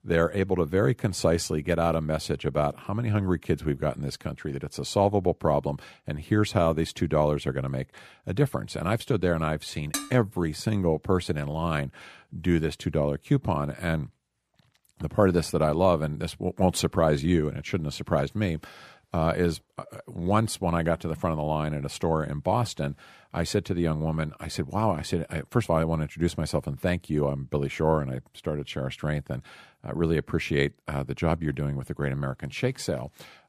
They're able to very concisely get out a message about how many hungry kids we've got in this country, that it's a solvable problem, and here's how these $2 are going to make a difference. And I've stood there and I've seen every single person in line do this $2 coupon. And the part of this that I love, and this won't surprise you, and it shouldn't have surprised me, uh, is once when I got to the front of the line at a store in Boston. I said to the young woman, I said, wow. I said, I, first of all, I want to introduce myself and thank you. I'm Billy Shore, and I started Share Our Strength, and I really appreciate uh, the job you're doing with the Great American Shake Sale.